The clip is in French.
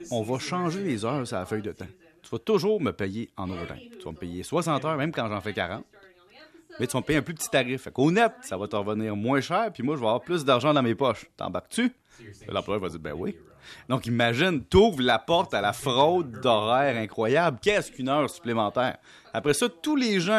va changer les heures à la feuille de temps. Tu vas toujours me payer en overtime. Tu vas me payer 60 heures, même quand j'en fais 40. Mais tu vas me payer un plus petit tarif. Fait qu'au net, ça va te revenir moins cher, Puis moi, je vais avoir plus d'argent dans mes poches. T'embarques-tu? L'employeur va dire, ben oui. Donc, imagine, t'ouvres la porte à la fraude d'horaire incroyable. Qu'est-ce qu'une heure supplémentaire? Après ça, tous les